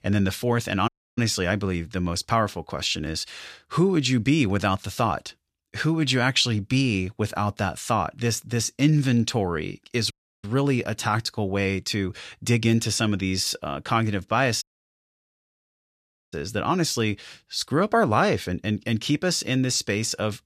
and then the fourth and honestly i believe the most powerful question is who would you be without the thought who would you actually be without that thought? This, this inventory is really a tactical way to dig into some of these uh, cognitive biases that honestly screw up our life and, and and keep us in this space of,